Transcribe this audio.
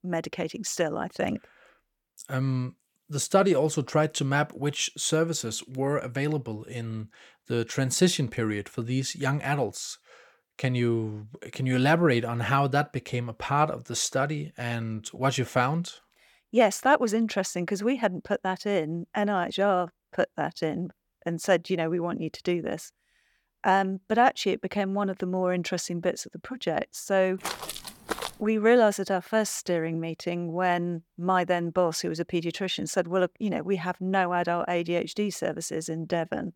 medi- still i think um the study also tried to map which services were available in the transition period for these young adults can you can you elaborate on how that became a part of the study and what you found? Yes, that was interesting because we hadn't put that in. NIHR put that in and said, you know, we want you to do this. Um, but actually, it became one of the more interesting bits of the project. So we realised at our first steering meeting when my then boss, who was a pediatrician, said, well, you know, we have no adult ADHD services in Devon.